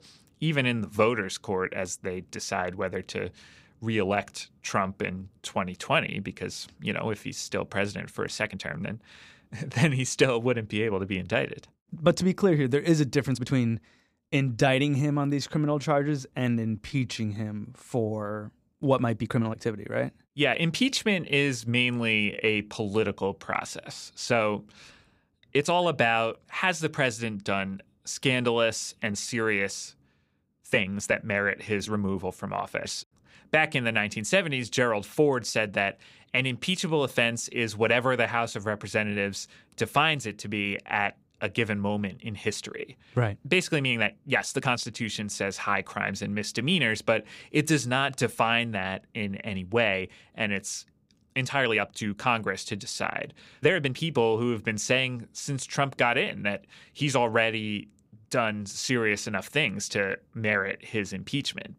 even in the voters' court as they decide whether to reelect Trump in 2020, because, you know, if he's still president for a second term, then, then he still wouldn't be able to be indicted. But to be clear here, there is a difference between indicting him on these criminal charges and impeaching him for what might be criminal activity, right? Yeah, impeachment is mainly a political process. So it's all about has the president done scandalous and serious things that merit his removal from office. Back in the 1970s, Gerald Ford said that an impeachable offense is whatever the House of Representatives defines it to be at A given moment in history. Right. Basically, meaning that yes, the Constitution says high crimes and misdemeanors, but it does not define that in any way, and it's entirely up to Congress to decide. There have been people who have been saying since Trump got in that he's already done serious enough things to merit his impeachment,